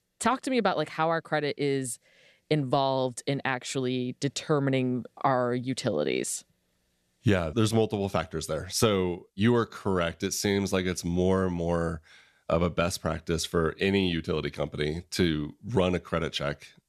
Talk to me about like how our credit is involved in actually determining our utilities. Yeah, there's multiple factors there. So you are correct. It seems like it's more and more of a best practice for any utility company to run a credit check